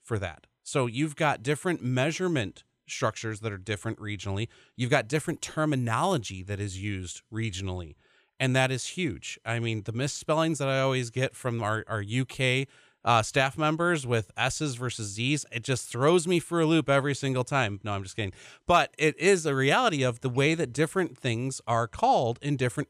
for that so you've got different measurement Structures that are different regionally. You've got different terminology that is used regionally. And that is huge. I mean, the misspellings that I always get from our, our UK uh, staff members with S's versus Z's, it just throws me for a loop every single time. No, I'm just kidding. But it is a reality of the way that different things are called in